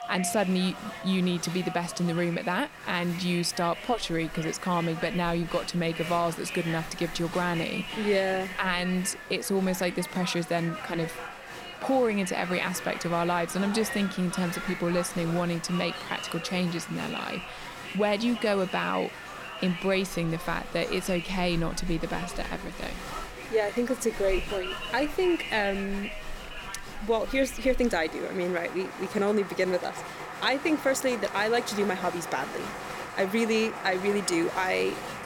and suddenly you need to be the best in the room at that, and you start pottery because it's calming, but now you've got to make a vase that's good enough to give to your granny. Yeah, and it's almost like this pressure is then kind of pouring into every aspect of our lives. And I'm just thinking in terms of people listening, wanting to make practical changes in their life. Where do you go about embracing the fact that it's okay not to be the best at everything? Yeah, I think that's a great point. I think. Um, well, here's here are things I do. I mean, right, we, we can only begin with us. I think firstly that I like to do my hobbies badly. I really I really do. I